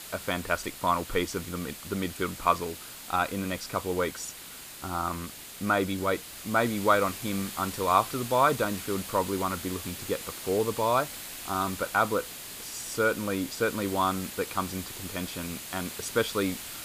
a fantastic final piece of the mid- the midfield puzzle uh, in the next couple of weeks. Um, maybe wait maybe wait on him until after the buy Dangerfield probably wanted to be looking to get before the buy um, but Ablett, certainly certainly one that comes into contention and especially